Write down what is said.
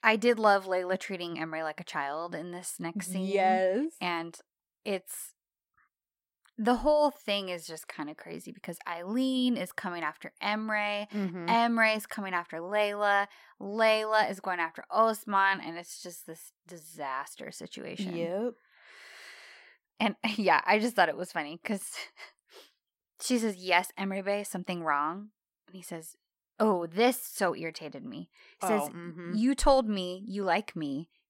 i did love layla treating emory like a child in this next scene yes. and it's the whole thing is just kind of crazy because Eileen is coming after Emre, mm-hmm. Emre is coming after Layla, Layla is going after Osman, and it's just this disaster situation. Yep. And yeah, I just thought it was funny because she says, "Yes, Emre Bay, something wrong," and he says, "Oh, this so irritated me." He oh, says, mm-hmm. "You told me you like me,